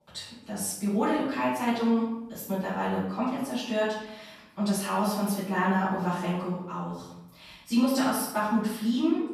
Das Büro der Lokalzeitung ist mittlerweile komplett zerstört und das Haus von Svetlana Ovachenko auch. Sie musste aus Bachmut fliehen.